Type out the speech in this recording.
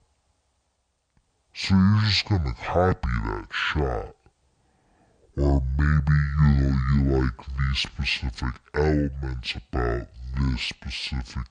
so you're just gonna copy that shot or maybe you know you like these specific elements about this